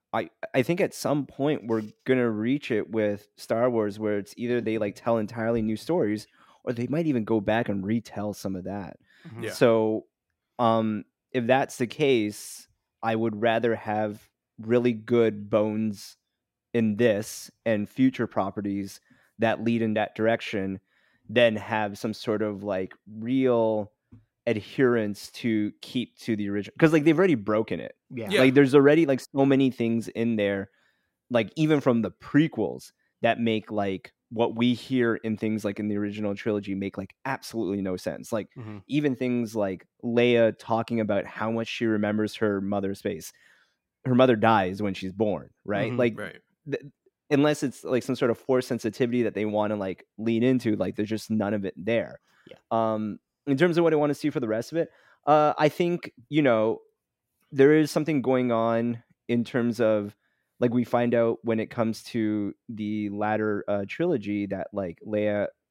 I I think at some point we're gonna reach it with Star Wars where it's either they like tell entirely new stories or they might even go back and retell some of that. Mm-hmm. Yeah. So, um, if that's the case, I would rather have really good bones in this and future properties that lead in that direction. Then have some sort of like real adherence to keep to the original. Cause like they've already broken it. Yeah. yeah. Like there's already like so many things in there, like even from the prequels that make like what we hear in things like in the original trilogy make like absolutely no sense. Like mm-hmm. even things like Leia talking about how much she remembers her mother's face. Her mother dies when she's born, right? Mm-hmm. Like, right. Th- Unless it's like some sort of force sensitivity that they want to like lean into, like there's just none of it there. Yeah. Um, in terms of what I want to see for the rest of it, uh, I think, you know, there is something going on in terms of like we find out when it comes to the latter uh, trilogy that like Leia